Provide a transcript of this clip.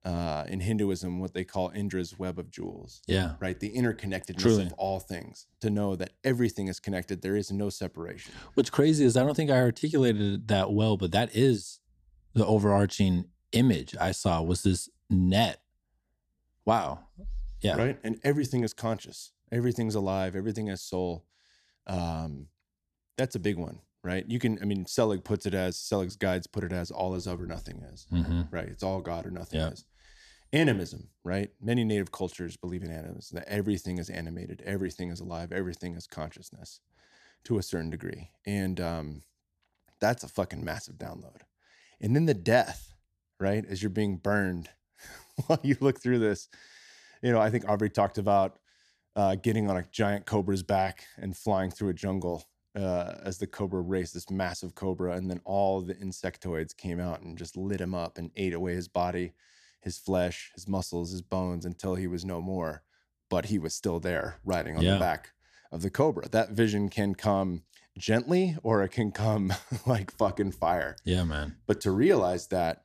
uh, in Hinduism, what they call Indra's web of jewels. Yeah. Right. The interconnectedness Truly. of all things to know that everything is connected. There is no separation. What's crazy is I don't think I articulated it that well, but that is the overarching image I saw was this net. Wow. Yeah. Right. And everything is conscious, everything's alive, everything has soul. Um, that's a big one. Right. You can, I mean, Selig puts it as Selig's guides put it as all is of or nothing is. Mm-hmm. Right. It's all God or nothing yep. is. Animism, right? Many native cultures believe in animism, that everything is animated, everything is alive, everything is consciousness to a certain degree. And um, that's a fucking massive download. And then the death, right? As you're being burned while you look through this, you know, I think Aubrey talked about uh, getting on a giant cobra's back and flying through a jungle uh, as the cobra race, this massive cobra, and then all the insectoids came out and just lit him up and ate away his body. His flesh, his muscles, his bones until he was no more, but he was still there riding on yeah. the back of the cobra. That vision can come gently or it can come like fucking fire. Yeah, man. But to realize that,